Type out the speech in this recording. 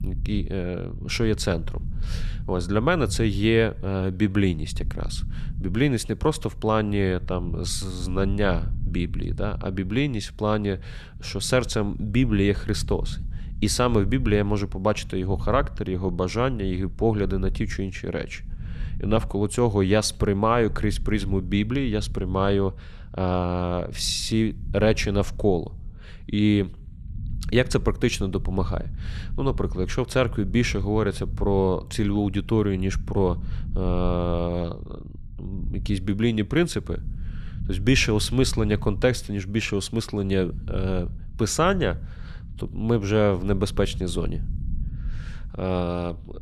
І, що є центром. Ось для мене це є біблійність якраз. Біблійність не просто в плані там, знання Біблії, да, а біблійність в плані, що серцем Біблія Христос. І саме в Біблії я можу побачити Його характер, його бажання, його погляди на ті чи інші речі. І навколо цього я сприймаю крізь призму Біблії, я сприймаю а, всі речі навколо. І як це практично допомагає? Ну, наприклад, якщо в церкві більше говоряться про цільову аудиторію, ніж про е-, якісь біблійні принципи, тобто більше осмислення контексту, ніж більше осмислення е-, писання, то ми вже в небезпечній зоні. Е-,